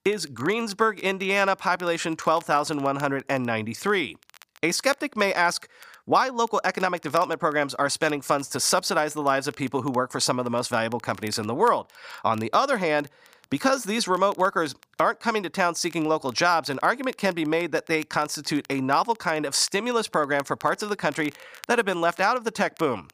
is Greensburg, Indiana, population 12,193. A skeptic may ask, why local economic development programs are spending funds to subsidize the lives of people who work for some of the most valuable companies in the world. On the other hand, because these remote workers aren't coming to town seeking local jobs, an argument can be made that they constitute a novel kind of stimulus program for parts of the country that have been left out of the tech boom,